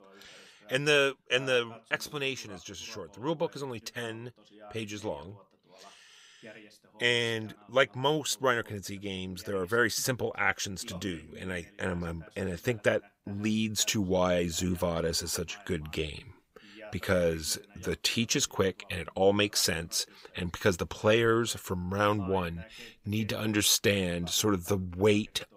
And the and the explanation is just short. The rule book is only 10 pages long. And like most Reiner Kinsey games, there are very simple actions to do. And I, and I'm, and I think that leads to why Zuvadas is such a good game. Because the teach is quick and it all makes sense. And because the players from round one need to understand sort of the weight